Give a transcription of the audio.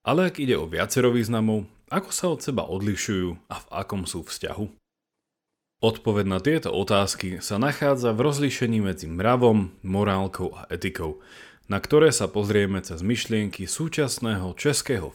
ale ak ide o viacero významov, ako sa od seba odlišujú a v akom sú vzťahu? Odpoved na tieto otázky sa nachádza v rozlišení medzi mravom, morálkou a etikou, na ktoré sa pozrieme cez myšlienky súčasného českého